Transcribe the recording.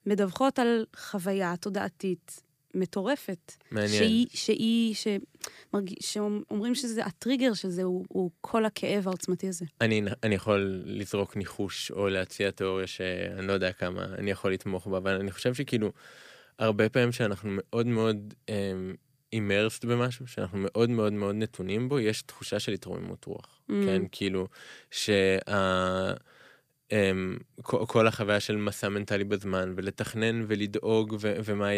מדווחות על חוויה תודעתית. מטורפת, מעניין. שהיא, שהיא, שמרג... שאומרים שזה הטריגר של זה, הוא, הוא כל הכאב העוצמתי הזה. אני, אני יכול לזרוק ניחוש או להציע תיאוריה שאני לא יודע כמה, אני יכול לתמוך בה, אבל אני חושב שכאילו, הרבה פעמים שאנחנו מאוד מאוד, מאוד אימרסט במשהו, שאנחנו מאוד מאוד מאוד נתונים בו, יש תחושה של התרוממות רוח, כן, כאילו, שה... כל החוויה של מסע מנטלי בזמן, ולתכנן ולדאוג ו, ומה